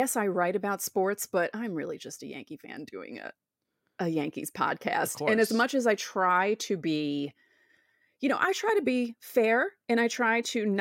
I write about sports, but I'm really just a Yankee fan doing a, a Yankees podcast. And as much as I try to be, you know, I try to be fair and I try to